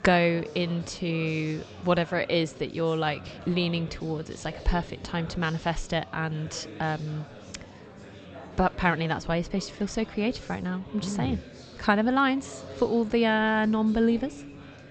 go into whatever it is that you're like leaning towards it's like a perfect time to manifest it and um but apparently that's why you're supposed to feel so creative right now i'm just mm. saying kind of alliance for all the uh, non-believers